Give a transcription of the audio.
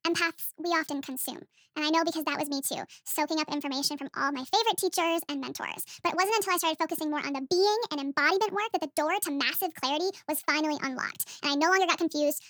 Empaths, we often consume. And I know because that was me too, soaking up information from all my favorite teachers and mentors. But it wasn't until I started focusing more on the being and embodiment work that the door to massive clarity was finally unlocked. And I no longer got confused.